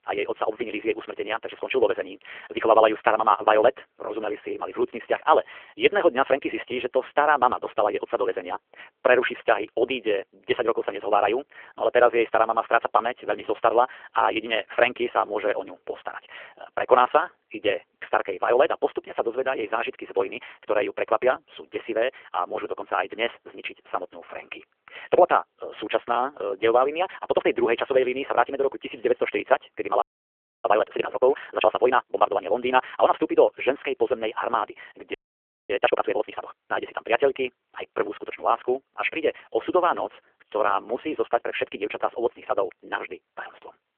a jej otca obvinili z jej usmrtenia, takže skončil vo vezení. Vychovávala ju stará mama Violet, rozumeli si, mali vrúcný vzťah, ale Jedného dňa Franky zistí, že to stará mama dostala jej odca do väzenia, preruší vzťahy, odíde, 10 rokov sa nezhovárajú, no ale teraz jej stará mama stráca pamäť, veľmi zostarla a jedine Franky sa môže o ňu postarať. Prekoná sa, ide k starkej Violet a postupne sa dozvedá jej zážitky z vojny, ktoré ju prekvapia, sú desivé a môžu dokonca aj dnes zničiť samotnú Franky. To bola tá súčasná e, devská línia a potom v tej druhej časovej línii sa vrátime do roku 1940, kedy mala Violet 17 rokov, začala sa vojna, bombardovanie Londýna a ona vstúpi do ženskej pozemnej armády, kde ťažko pracuje v ovocných sadoch. Nájde si tam priateľky, aj prvú skutočnú lásku, až príde osudová noc, ktorá musí zostať pre všetky dievčatá z ovocných sadov navždy tajomstvom.